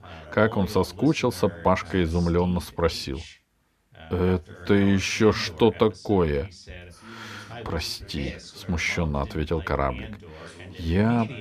как он соскучился, Пашка изумленно спросил. — Это еще что такое? — Прости, — смущенно ответил кораблик. Я